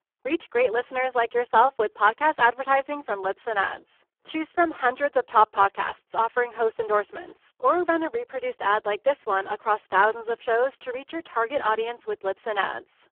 Reach great listeners like yourself with podcast advertising from Lips and Ads. Choose from hundreds of top podcasts offering host endorsements, or run a reproduced ad like this one across thousands of shows to reach your target audience with Lips and Ads.